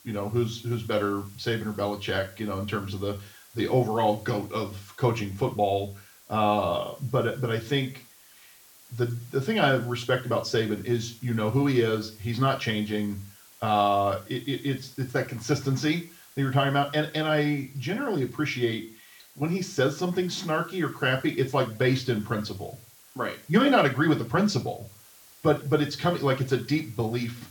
you know, who's who's better, Saban or Belichick. You know, in terms of the the overall goat of coaching football. Uh, but but I think the the thing I respect about Saban is you know who he is. He's not changing. Uh, it, it it's it's that consistency that you're talking about, and and I generally appreciate when he says something snarky or crappy. It's like based in principle, right? You may not agree with the principle, but but it's coming like it's a deep belief